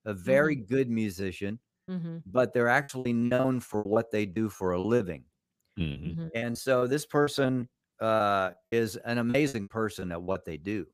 a very mm-hmm. good musician, mm-hmm. but they're actually known for what they do for a living. Mm-hmm. Mm-hmm. And so this person uh, is an amazing person at what they do